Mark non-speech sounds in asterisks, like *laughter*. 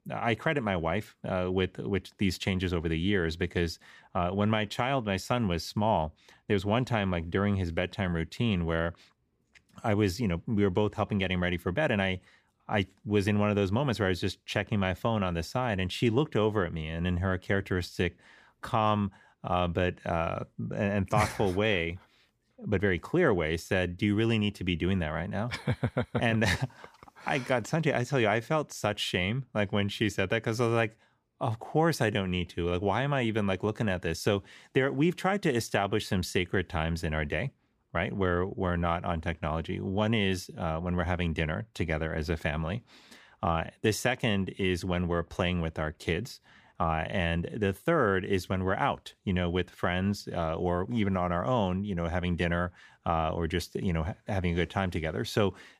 I credit my wife uh, with with these changes over the years because uh, when my child, my son, was small, there was one time like during his bedtime routine where I was, you know, we were both helping getting ready for bed, and I I was in one of those moments where I was just checking my phone on the side, and she looked over at me, and in her characteristic calm uh, but uh, and thoughtful *laughs* way, but very clear way said, do you really need to be doing that right now? *laughs* and I got Sanjay, I tell you, I felt such shame like when she said that because I was like, of course I don't need to. like why am I even like looking at this? So there we've tried to establish some sacred times in our day, right where we're not on technology. One is uh, when we're having dinner together as a family. Uh, the second is when we're playing with our kids. Uh, and the third is when we're out, you know, with friends uh, or even on our own, you know, having dinner uh, or just, you know, ha- having a good time together. So